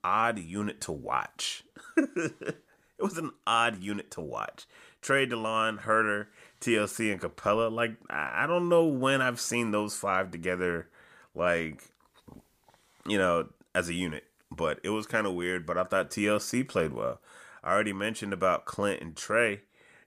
odd unit to watch. it was an odd unit to watch. Trey, DeLon, Herter, TLC, and Capella. Like, I don't know when I've seen those five together, like, you know, as a unit, but it was kind of weird. But I thought TLC played well. I already mentioned about Clint and Trey.